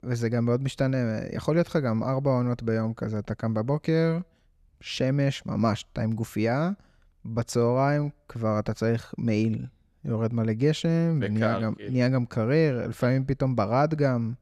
וזה גם מאוד משתנה. יכול להיות לך גם ארבע עונות ביום כזה, אתה קם בבוקר, שמש ממש, אתה עם גופייה, בצהריים כבר אתה צריך מעיל. יורד מלא גשם, ונהיה גם קרייר, לפעמים פתאום ברד גם.